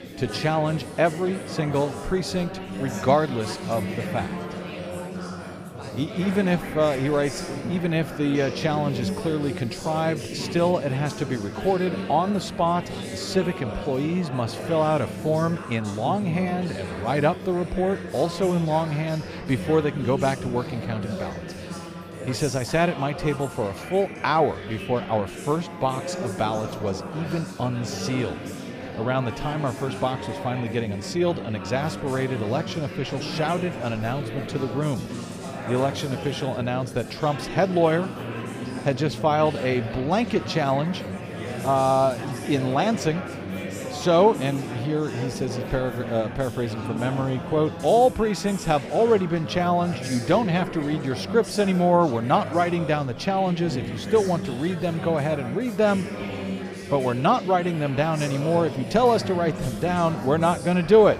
to challenge every single precinct, regardless of the fact. Even if, uh, he writes, even if the uh, challenge is clearly contrived, still it has to be recorded on the spot. The civic employees must fill out a form in longhand and write up the report also in longhand before they can go back to work in counting ballots. He says, I sat at my table for a full hour before our first box of ballots was even unsealed. Around the time our first box was finally getting unsealed, an exasperated election official shouted an announcement to the room the election official announced that trump's head lawyer had just filed a blanket challenge uh, in lansing so and here he says he's paragra- uh, paraphrasing from memory quote all precincts have already been challenged you don't have to read your scripts anymore we're not writing down the challenges if you still want to read them go ahead and read them but we're not writing them down anymore if you tell us to write them down we're not going to do